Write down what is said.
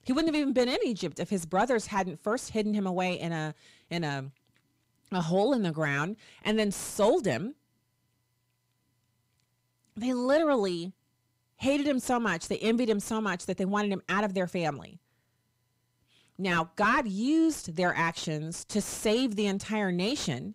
he wouldn't have even been in Egypt if his brothers hadn't first hidden him away in a, in a, a hole in the ground and then sold him. They literally hated him so much, they envied him so much that they wanted him out of their family now god used their actions to save the entire nation